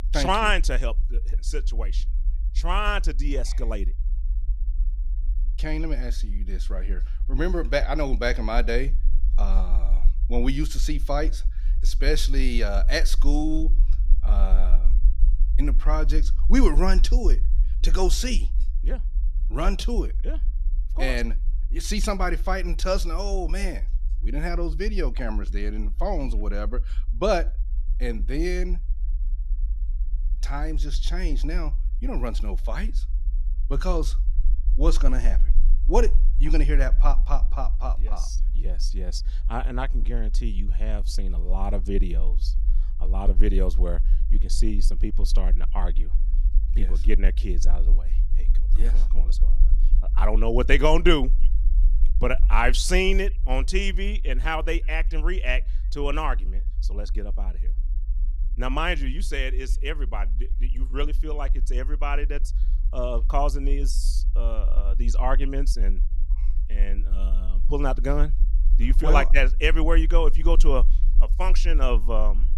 Thank trying you. to help the situation, trying to de-escalate it. Kane, let me ask you this right here. Remember back I know back in my day, uh when we used to see fights, especially uh at school, um uh, in the projects, we would run to it to go see. Yeah. Run to it, yeah. Of course. And you see somebody fighting, tussling. Oh man, we didn't have those video cameras then, and phones or whatever. But and then times just changed. Now you don't run to no fights because what's gonna happen? What you are gonna hear that pop, pop, pop, pop, yes, pop? Yes, yes, yes. And I can guarantee you have seen a lot of videos, a lot of videos where you can see some people starting to argue. People yes. are getting their kids out of the way. Hey, come on. Yes. Come, on come on, let's go. I don't know what they're gonna do, but I've seen it on TV and how they act and react to an argument. So let's get up out of here. Now, mind you, you said it's everybody. Do you really feel like it's everybody that's uh, causing these uh, uh these arguments and and uh pulling out the gun? Do you feel well, like that's everywhere you go? If you go to a, a function of um,